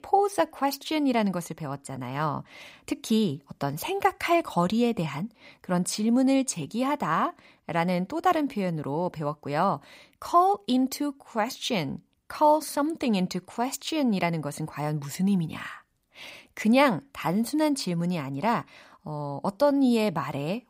pose a question이라는 것을 배웠잖아요. 특히 어떤 생각할 거리에 대한 그런 질문을 제기하다라는 또 다른 표현으로 배웠고요. call into question, call something into question이라는 것은 과연 무슨 의미냐? 그냥 단순한 질문이 아니라 어, 어떤 이의 말에